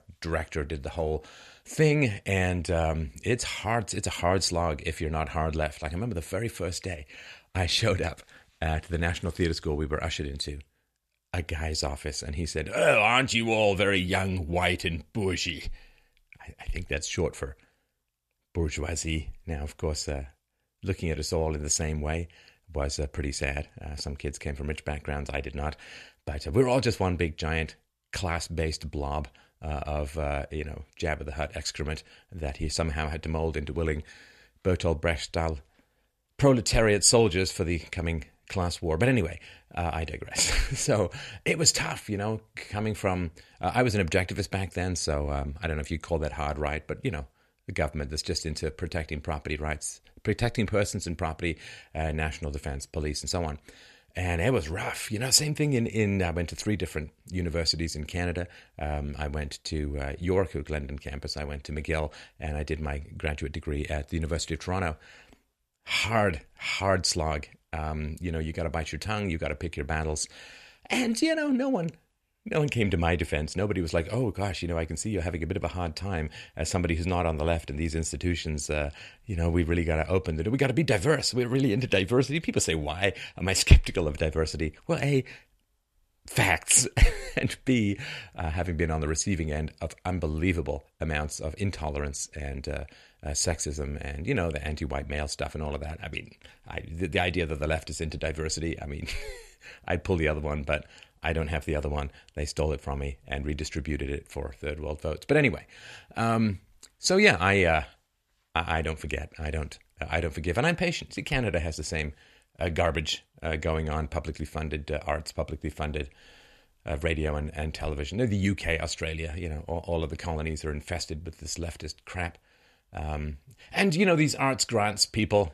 director did the whole Thing and um, it's hard, it's a hard slog if you're not hard left. Like, I remember the very first day I showed up at the National Theatre School, we were ushered into a guy's office, and he said, Oh, aren't you all very young, white, and bougie? I, I think that's short for bourgeoisie. Now, of course, uh, looking at us all in the same way was uh, pretty sad. Uh, some kids came from rich backgrounds, I did not, but uh, we we're all just one big, giant, class based blob. Uh, of, uh, you know, of the hut excrement that he somehow had to mold into willing Bertolt Brecht-style proletariat soldiers for the coming class war. But anyway, uh, I digress. So it was tough, you know, coming from, uh, I was an objectivist back then. So um, I don't know if you'd call that hard right. But, you know, the government that's just into protecting property rights, protecting persons and property, uh, national defense, police and so on and it was rough you know same thing in in i went to three different universities in canada um, i went to uh, york or glendon campus i went to mcgill and i did my graduate degree at the university of toronto hard hard slog um, you know you got to bite your tongue you got to pick your battles and you know no one no one came to my defense nobody was like oh gosh you know i can see you're having a bit of a hard time as somebody who's not on the left in these institutions uh, you know we've really got to open the we got to be diverse we're really into diversity people say why am i skeptical of diversity well a facts and b uh, having been on the receiving end of unbelievable amounts of intolerance and uh, uh, sexism and you know the anti-white male stuff and all of that i mean I, the, the idea that the left is into diversity i mean i'd pull the other one but I don't have the other one. They stole it from me and redistributed it for third world votes. But anyway, um, so yeah, I, uh, I I don't forget. I don't I don't forgive, and I'm patient. See, Canada has the same uh, garbage uh, going on. Publicly funded uh, arts, publicly funded uh, radio and, and television. In the UK, Australia, you know, all, all of the colonies are infested with this leftist crap. Um, and you know, these arts grants people,